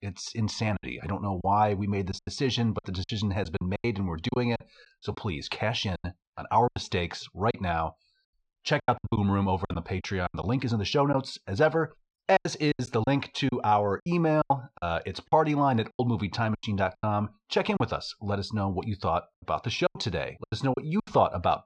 It's insanity. I don't know why we made this decision, but the decision has been made and we're doing it. So please cash in on our mistakes right now. Check out the boom room over on the Patreon. The link is in the show notes as ever. As is the link to our email, uh, it's partyline at oldmovytimemachine.com. Check in with us. Let us know what you thought about the show today. Let us know what you thought about